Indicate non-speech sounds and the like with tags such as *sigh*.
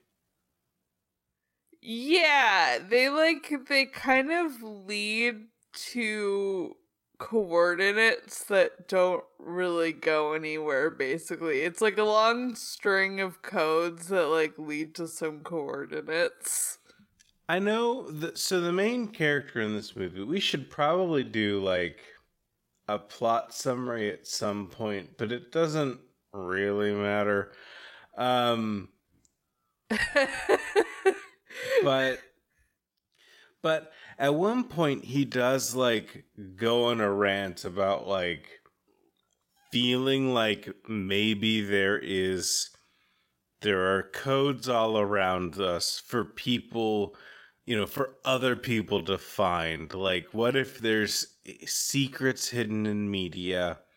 Yeah, they like they kind of lead to coordinates that don't really go anywhere basically. It's like a long string of codes that like lead to some coordinates. I know that, so the main character in this movie, we should probably do like a plot summary at some point, but it doesn't really matter. Um *laughs* but but at one point he does like go on a rant about like feeling like maybe there is there are codes all around us for people you know, for other people to find. Like, what if there's secrets hidden in media